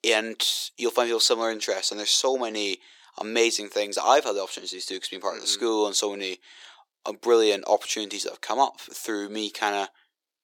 yeah. and you'll find people with similar interests and there's so many Amazing things that I've had the opportunity to do, cause being part of mm-hmm. the school, and so many uh, brilliant opportunities that have come up through me kind of